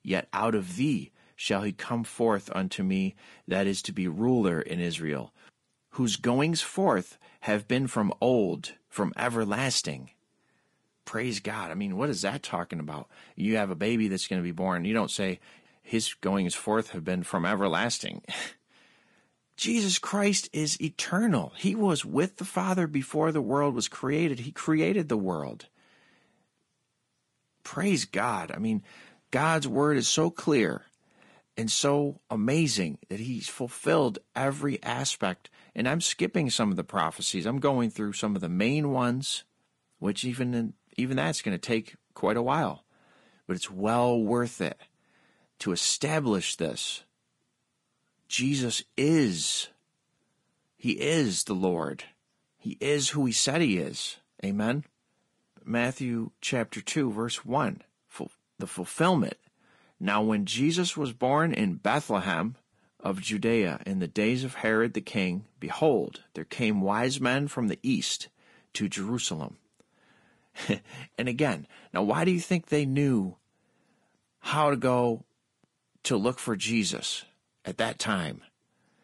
yet out of thee shall he come forth unto me that is to be ruler in israel whose goings forth have been from old from everlasting. praise god i mean what is that talking about you have a baby that's going to be born you don't say. His goings forth have been from everlasting. Jesus Christ is eternal. He was with the Father before the world was created. He created the world. Praise God. I mean, God's word is so clear and so amazing that He's fulfilled every aspect. And I'm skipping some of the prophecies, I'm going through some of the main ones, which even, in, even that's going to take quite a while, but it's well worth it. To establish this, Jesus is. He is the Lord. He is who He said He is. Amen. Matthew chapter 2, verse 1, the fulfillment. Now, when Jesus was born in Bethlehem of Judea in the days of Herod the king, behold, there came wise men from the east to Jerusalem. and again, now, why do you think they knew how to go? to look for Jesus at that time